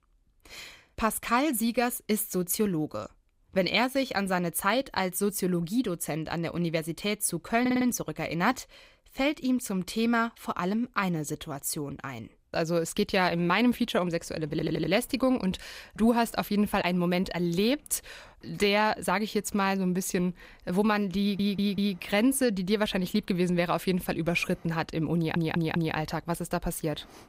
Pascal Siegers ist Soziologe. Wenn er sich an seine Zeit als Soziologiedozent an der Universität zu Köln zurückerinnert, fällt ihm zum Thema vor allem eine Situation ein. Also es geht ja in meinem Feature um sexuelle Belästigung, und du hast auf jeden Fall einen Moment erlebt, der sage ich jetzt mal so ein bisschen, wo man die Grenze, die dir wahrscheinlich lieb gewesen wäre, auf jeden Fall überschritten hat im Uni-Alltag. Was ist da passiert?